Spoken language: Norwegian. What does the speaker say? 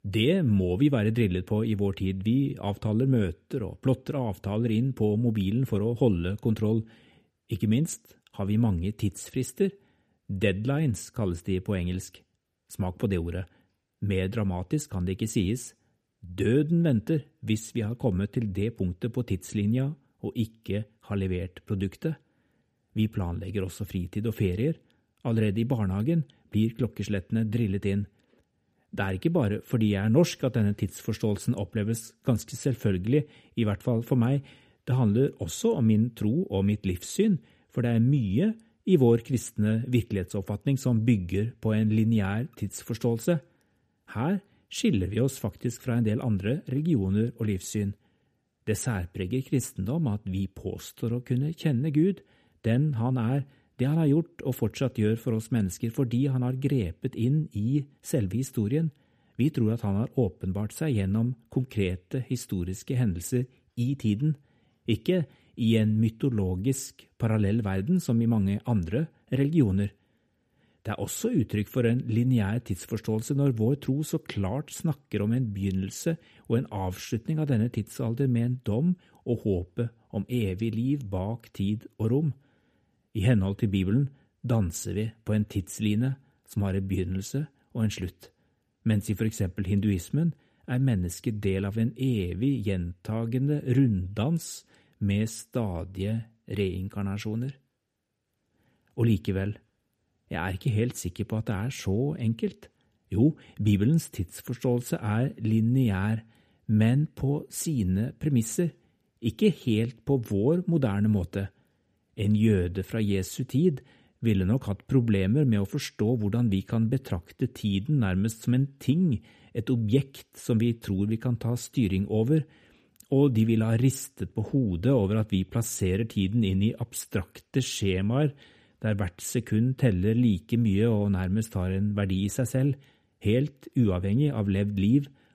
Det må vi være drillet på i vår tid. Vi avtaler møter og plotter avtaler inn på mobilen for å holde kontroll, ikke minst. Har vi mange tidsfrister? Deadlines, kalles de på engelsk. Smak på det ordet. Mer dramatisk kan det ikke sies. Døden venter hvis vi har kommet til det punktet på tidslinja og ikke har levert produktet. Vi planlegger også fritid og ferier. Allerede i barnehagen blir klokkeslettene drillet inn. Det er ikke bare fordi jeg er norsk at denne tidsforståelsen oppleves ganske selvfølgelig, i hvert fall for meg. Det handler også om min tro og mitt livssyn. For det er mye i vår kristne virkelighetsoppfatning som bygger på en lineær tidsforståelse. Her skiller vi oss faktisk fra en del andre religioner og livssyn. Det særpreger kristendom at vi påstår å kunne kjenne Gud, den Han er, det Han har gjort og fortsatt gjør for oss mennesker, fordi Han har grepet inn i selve historien. Vi tror at Han har åpenbart seg gjennom konkrete historiske hendelser i tiden. Ikke i en mytologisk parallell verden som i mange andre religioner. Det er også uttrykk for en lineær tidsforståelse når vår tro så klart snakker om en begynnelse og en avslutning av denne tidsalder med en dom og håpet om evig liv bak tid og rom. I henhold til Bibelen danser vi på en tidsline som har en begynnelse og en slutt, mens i for eksempel hinduismen er mennesket del av en evig, gjentagende runddans, med stadige reinkarnasjoner. Og likevel, jeg er ikke helt sikker på at det er så enkelt. Jo, Bibelens tidsforståelse er lineær, men på sine premisser, ikke helt på vår moderne måte. En jøde fra Jesu tid ville nok hatt problemer med å forstå hvordan vi kan betrakte tiden nærmest som en ting, et objekt som vi tror vi kan ta styring over. Og de ville ha ristet på hodet over at vi plasserer tiden inn i abstrakte skjemaer der hvert sekund teller like mye og nærmest har en verdi i seg selv, helt uavhengig av levd liv